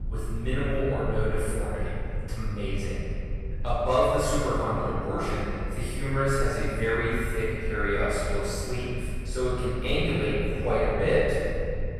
with minimal or no deformity. It's amazing. Above the supracondylar portion, the humerus has a very thick periosteal sleeve, so it can angulate quite a bit